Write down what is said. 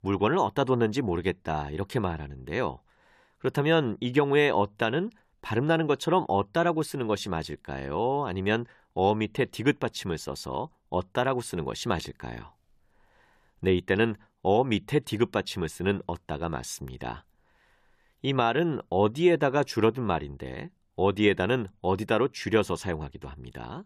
물건을 어디다 뒀는지 모르겠다, 이렇게 말하는데요. 그렇다면 이 경우에 어다는 발음 나는 것처럼 어다라고 쓰는 것이 맞을까요? 아니면 어 밑에 디귿 받침을 써서 어다라고 쓰는 것이 맞을까요? 네, 이때는 어 밑에 디귿 받침을 쓰는 어다가 맞습니다. 이 말은 어디에다가 줄어든 말인데 어디에다는 어디다로 줄여서 사용하기도 합니다.